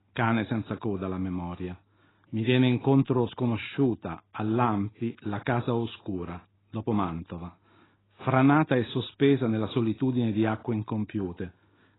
cane senza coda la memoria. Mi viene incontro sconosciuta a lampi la casa oscura dopo Mantova, franata e sospesa nella solitudine di acque incompiute,